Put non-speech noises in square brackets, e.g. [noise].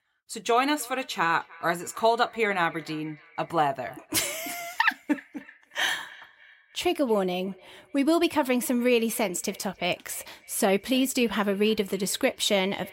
So join us for a chat, or as it's called up here in Aberdeen, a blether. [laughs] Trigger warning, we will be covering some really sensitive topics, so please do have a read of the description of